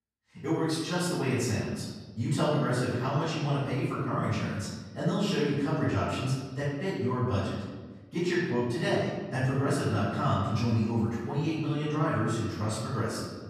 It works just the way it sounds. You tell Progressive how much you want to pay for car insurance, and they'll show you coverage options that fit your budget. Get your quote today at progressive.com to join the over 28 million drivers who trust Progressive.